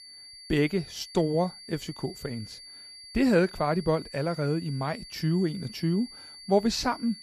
Begge store FCK-fans. Det havde Kvartibolt allerede i maj 2021, hvor vi sammen